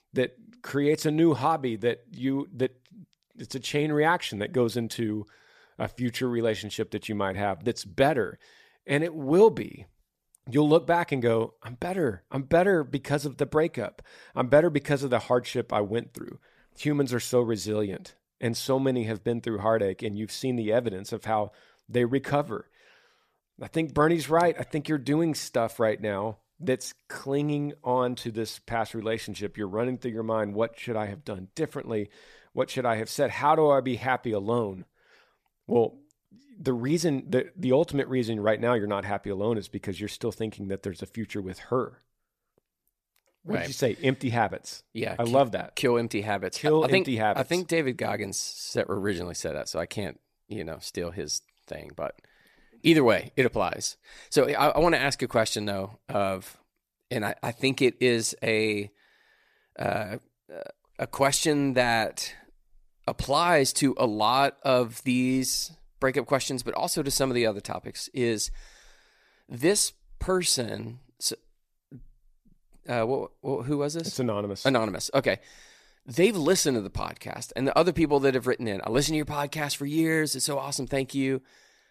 that creates a new hobby that you that it's a chain reaction that goes into a future relationship that you might have that's better and it will be you'll look back and go i'm better i'm better because of the breakup i'm better because of the hardship i went through humans are so resilient and so many have been through heartache, and you've seen the evidence of how they recover. I think Bernie's right. I think you're doing stuff right now that's clinging on to this past relationship. You're running through your mind what should I have done differently? What should I have said? How do I be happy alone? Well, the reason, the, the ultimate reason right now you're not happy alone is because you're still thinking that there's a future with her. Right. What'd you say? Empty habits. Yeah, I kill, love that. Kill empty habits. Kill I, I think, empty habits. I think David Goggins set, originally said that, so I can't, you know, steal his thing. But either way, it applies. So I, I want to ask a question, though. Of, and I, I think it is a uh, a question that applies to a lot of these breakup questions, but also to some of the other topics. Is this person? Uh, who, who was this? It's anonymous. Anonymous. Okay. They've listened to the podcast and the other people that have written in, I listened to your podcast for years. It's so awesome. Thank you.